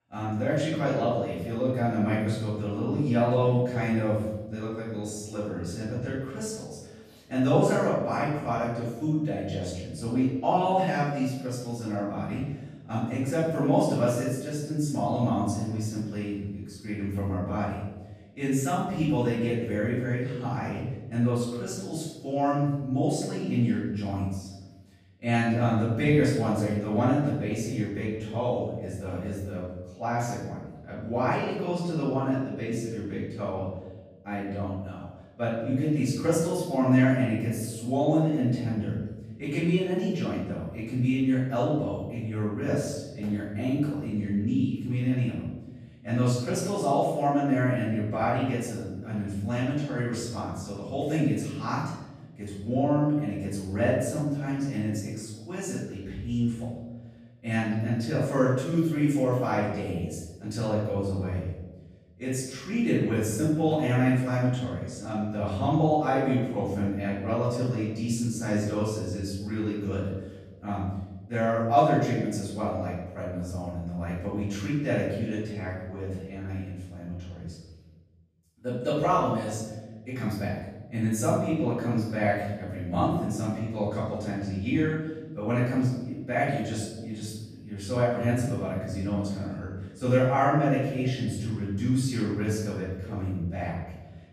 um, they're actually quite lovely if you look on a microscope they're little yellow kind of they look like little slivers but they're crystals and those are a byproduct of food digestion so we all have these crystals in our body um, except for most of us, it's just in small amounts, and we simply excrete them from our body. In some people, they get very, very high, and those crystals form mostly in your joints. And um, the biggest ones are the one at the base of your big toe is the is the classic one. Why it goes to the one at the base of your big toe, I don't know. But you get these crystals form there, and it gets swollen and tender it can be in any joint though it can be in your elbow in your wrist in your ankle in your knee it can be in any of them and those crystals all form in there and your body gets a, an inflammatory response so the whole thing gets hot gets warm and it gets red sometimes and it's exquisitely painful and until for two three four five days until it goes away it's treated with simple anti inflammatories. Um, the humble ibuprofen at relatively decent sized doses is really good. Um, there are other treatments as well, like prednisone and the like, but we treat that acute attack with anti inflammatories. The, the problem is, it comes back. And in some people, it comes back every month, and some people a couple times a year. But when it comes back, you just, you just, you're so apprehensive about it because you know it's going to hurt. So there are medications to reduce your risk of it coming back.